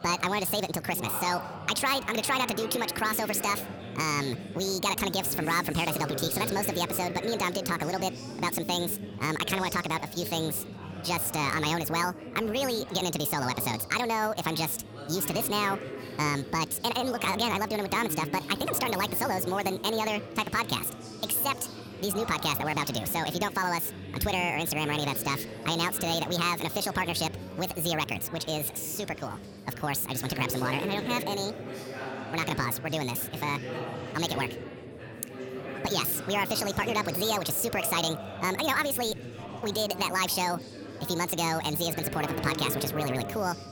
but I wanted to save it until Christmas. So I tried, I'm going to try not to do too much crossover stuff. Um, we got a ton of gifts from Rob from Paradise Adult Boutique. So that's most of the episode. But me and Dom did talk a little bit about some things. Um, I kind of want to talk about a few things just uh, on my own as well. I'm really getting into these solo episodes. I don't know if I'm just used to this now, um, but, and, and look, again, I love doing them with Dom and stuff, but I think I'm starting to like the solos more than any other type of podcast, except these new podcasts that we're about to do. So if you don't follow us on Twitter or Instagram or any of that stuff, I announced today that we have an official partnership with Zia Records, which is super cool of course, i just want to grab some water, and i don't have any. we're not going to pause. we're doing this. if uh, i'll make it work. but yes, we are officially partnered up with zia, which is super exciting. Um, you know, obviously, we did that live show a few months ago, and zia's been supportive of the podcast, which is really, really cool.